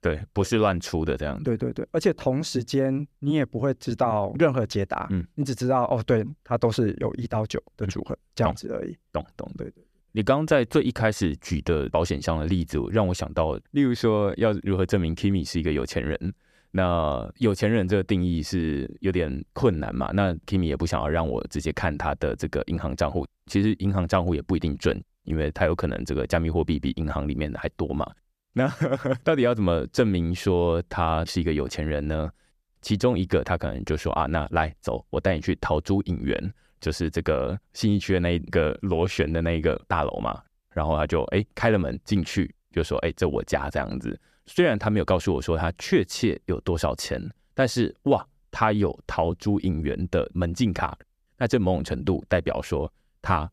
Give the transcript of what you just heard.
的，对，不是乱出的这样。对对对，而且同时间你也不会知道任何解答，嗯，你只知道哦，对，它都是有一到九的组合、嗯、这样子而已。懂懂，对,对你刚刚在最一开始举的保险箱的例子，让我想到，例如说要如何证明 Kimmy 是一个有钱人。那有钱人这个定义是有点困难嘛？那 k i m i 也不想要让我直接看他的这个银行账户，其实银行账户也不一定准，因为他有可能这个加密货币比银行里面的还多嘛。那 到底要怎么证明说他是一个有钱人呢？其中一个他可能就说啊，那来走，我带你去逃出影园，就是这个新一区的那一个螺旋的那个大楼嘛。然后他就哎开了门进去。就说：“哎、欸，这我家这样子，虽然他没有告诉我说他确切有多少钱，但是哇，他有陶出影园的门禁卡，那这某种程度代表说他